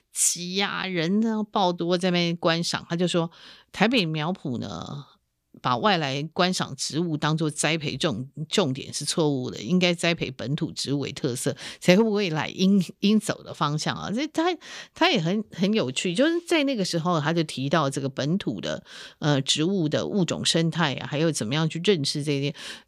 挤啊，人呢爆多在那边观赏，他就说台北苗圃呢。把外来观赏植物当做栽培重重点是错误的，应该栽培本土植物为特色，才会未来应应走的方向啊！这他他也很很有趣，就是在那个时候他就提到这个本土的呃植物的物种生态啊，还有怎么样去认识这